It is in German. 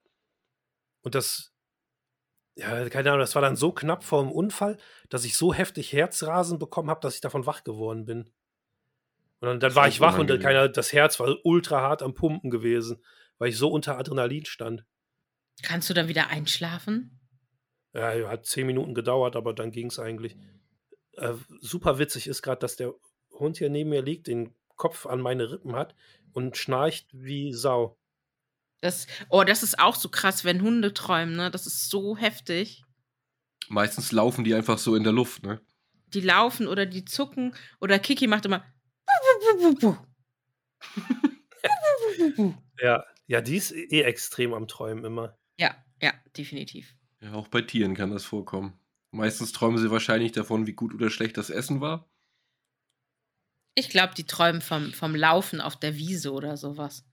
Und das, ja, keine Ahnung, das war dann so knapp vor dem Unfall, dass ich so heftig Herzrasen bekommen habe, dass ich davon wach geworden bin. Und dann, dann war ich so wach angelegt. und keine Ahnung, das Herz war ultra hart am Pumpen gewesen, weil ich so unter Adrenalin stand. Kannst du dann wieder einschlafen? Ja, hat zehn Minuten gedauert, aber dann ging es eigentlich. Äh, super witzig ist gerade, dass der Hund hier neben mir liegt, den Kopf an meine Rippen hat und schnarcht wie Sau. Das, oh, das ist auch so krass, wenn Hunde träumen, ne? Das ist so heftig. Meistens laufen die einfach so in der Luft, ne? Die laufen oder die zucken oder Kiki macht immer. Ja, ja die ist eh extrem am Träumen immer. Ja, ja, definitiv. Ja, auch bei Tieren kann das vorkommen. Meistens träumen sie wahrscheinlich davon, wie gut oder schlecht das Essen war. Ich glaube, die träumen vom, vom Laufen auf der Wiese oder sowas.